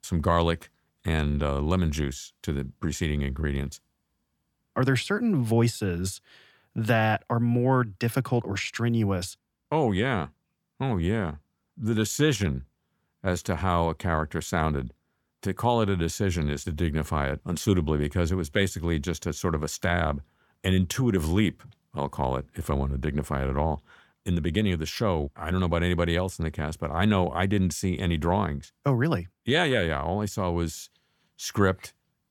some garlic and uh, lemon juice to the preceding ingredients. Are there certain voices that are more difficult or strenuous? Oh, yeah. Oh, yeah. The decision as to how a character sounded. To call it a decision is to dignify it unsuitably because it was basically just a sort of a stab, an intuitive leap, I'll call it, if I want to dignify it at all. In the beginning of the show, I don't know about anybody else in the cast, but I know I didn't see any drawings. Oh, really? Yeah, yeah, yeah. All I saw was script